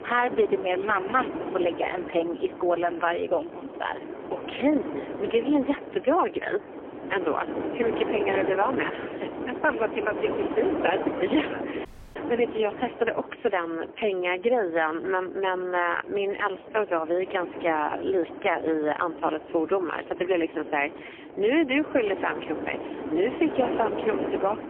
Här blir det mer mamman som får lägga en peng i skålen varje gång hon svär. Okej, men det är väl en jättebra grej ändå. Hur mycket pengar har du blivit av med? Jag har samlat till något riktigt fint där. Ja, men vet du, jag testade också den pengagrejen, men, men äh, min äldsta och jag, vi är ganska lika i antalet svordomar. Så det blev liksom så här, nu är du skyldig fem kronor, nu fick jag fem kronor